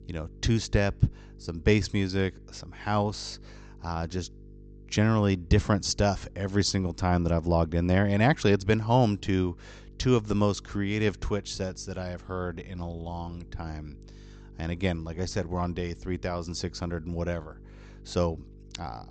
you know, two-step, some bass music, some house. Uh, just generally different stuff every single time that i've logged in there and actually it's been home to two of the most creative twitch sets that i have heard in a long time and again like i said we're on day 3600 and whatever so uh,